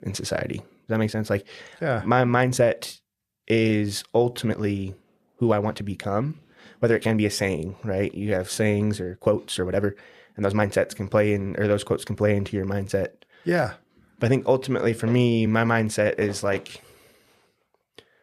in society does that makes sense like yeah. my mindset is ultimately who i want to become whether it can be a saying right you have sayings or quotes or whatever and those mindsets can play in or those quotes can play into your mindset yeah but i think ultimately for me my mindset is like